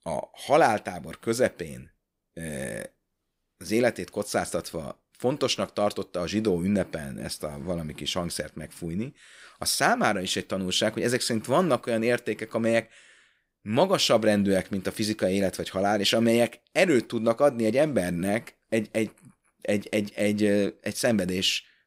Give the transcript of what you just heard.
a haláltábor közepén az életét kockáztatva fontosnak tartotta a zsidó ünnepen ezt a valami kis hangszert megfújni. A számára is egy tanulság, hogy ezek szerint vannak olyan értékek, amelyek magasabb rendűek, mint a fizikai élet vagy halál, és amelyek erőt tudnak adni egy embernek egy egy, egy, egy, egy, egy, egy, szenvedés